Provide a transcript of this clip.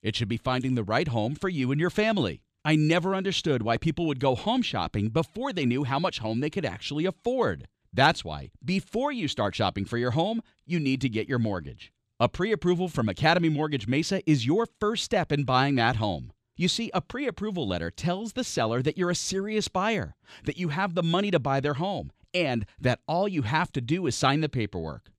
it should be finding the right home for you and your family. I never understood why people would go home shopping before they knew how much home they could actually afford that's why before you start shopping for your home you need to get your mortgage a pre-approval from academy mortgage mesa is your first step in buying that home you see a pre-approval letter tells the seller that you're a serious buyer that you have the money to buy their home and that all you have to do is sign the paperwork